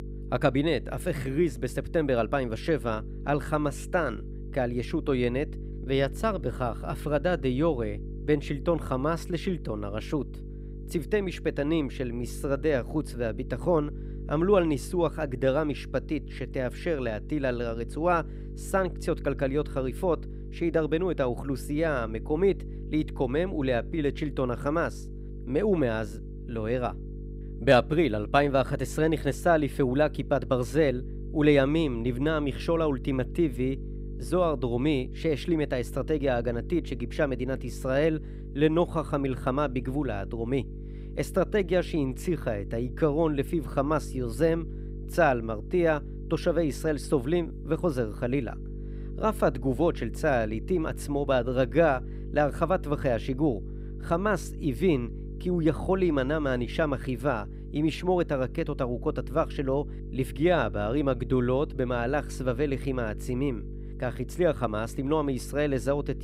הקבינט אף הכריז בספטמבר 2007 על חמאסטן כעל ישות עוינת ויצר בכך הפרדה דה יורה בין שלטון חמאס לשלטון הרשות. צוותי משפטנים של משרדי החוץ והביטחון עמלו על ניסוח הגדרה משפטית שתאפשר להטיל על הרצועה סנקציות כלכליות חריפות שידרבנו את האוכלוסייה המקומית להתקומם ולהפיל את שלטון החמאס. מאו מאז לא הרע. באפריל 2011 נכנסה לפעולה כיפת ברזל ולימים נבנה המכשול האולטימטיבי זוהר דרומי שהשלים את האסטרטגיה ההגנתית שגיבשה מדינת ישראל לנוכח המלחמה בגבולה הדרומי. אסטרטגיה שהנציחה את העיקרון לפיו חמאס יוזם, צה"ל מרתיע, תושבי ישראל סובלים וחוזר חלילה. רף התגובות של צה"ל התאים עצמו בהדרגה להרחבת טווחי השיגור. חמאס הבין כי הוא יכול להימנע מענישה מכאיבה אם ישמור את הרקטות ארוכות הטווח שלו לפגיעה בערים הגדולות במהלך סבבי לחימה עצימים. כך הצליח חמאס למנוע מישראל לזהות את